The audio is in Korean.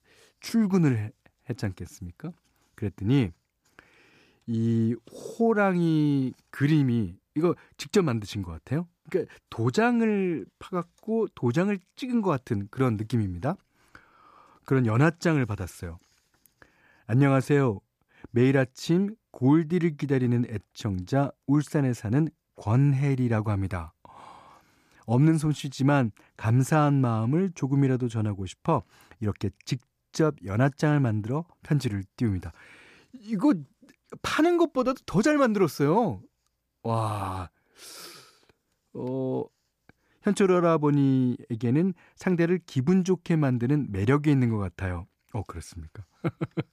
출근을 했지 않겠습니까 그랬더니 이 호랑이 그림이 이거 직접 만드신 것 같아요 그니까 도장을 파 갖고 도장을 찍은 것 같은 그런 느낌입니다 그런 연하장을 받았어요 안녕하세요 매일 아침 골디를 기다리는 애청자 울산에 사는 권혜리라고 합니다. 없는 손씨지만 감사한 마음을 조금이라도 전하고 싶어 이렇게 직접 연화장을 만들어 편지를 띄웁니다. 이거 파는 것보다도 더잘 만들었어요. 와, 어, 현철어라보니에게는 상대를 기분 좋게 만드는 매력이 있는 것 같아요. 어, 그렇습니까?